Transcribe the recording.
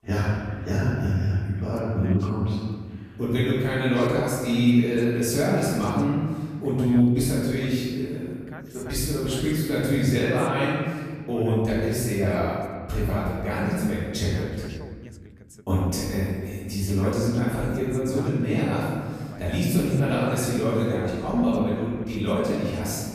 Ja, ja, ja, ja. Überall, wohin du kommst. Und wenn du keine Leute hast, die äh, Service machen, und du bist natürlich, äh, bist du, springst du natürlich selber ein. Und da kriegst du ja privat gar nichts mehr gecheckelt. Und äh, diese Leute sind einfach irgendwann so genervt. Da liegt es doch nicht mal daran, dass die Leute gar nicht kommen. Aber wenn du die Leute nicht hast,